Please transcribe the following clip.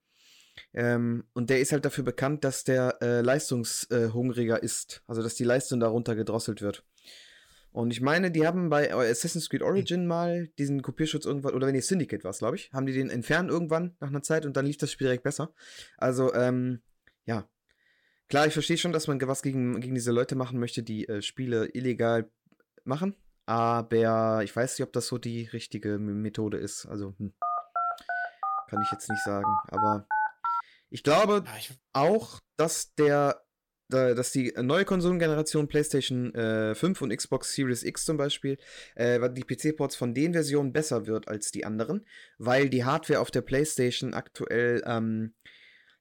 Ähm, und der ist halt dafür bekannt, dass der äh, leistungshungriger ist. Also, dass die Leistung darunter gedrosselt wird. Und ich meine, die haben bei Assassin's Creed Origin hey. mal diesen Kopierschutz irgendwann, oder wenn ihr Syndicate warst, glaube ich, haben die den entfernt irgendwann nach einer Zeit und dann lief das Spiel direkt besser. Also, ähm, ja. Klar, ich verstehe schon, dass man was gegen, gegen diese Leute machen möchte, die äh, Spiele illegal machen. Aber ich weiß nicht, ob das so die richtige M- Methode ist. Also, hm. Kann ich jetzt nicht sagen. Aber ich glaube Aber ich... auch, dass der, da, dass die neue Konsolengeneration, PlayStation äh, 5 und Xbox Series X zum Beispiel, äh, die PC-Ports von den Versionen besser wird als die anderen. Weil die Hardware auf der PlayStation aktuell, ähm,